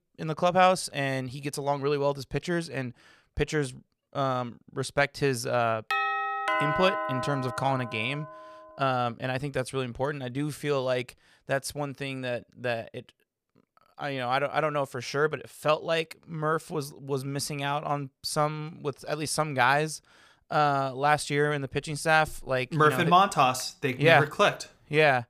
in the clubhouse and he gets along really well with his pitchers and pitchers, um, respect his, uh, input in terms of calling a game. Um, and I think that's really important. I do feel like that's one thing that, that it, I, you know, I don't, I don't know for sure, but it felt like Murph was, was missing out on some with at least some guys, uh, last year in the pitching staff, like Murph you know, and they, Montas, they yeah, never clicked. Yeah.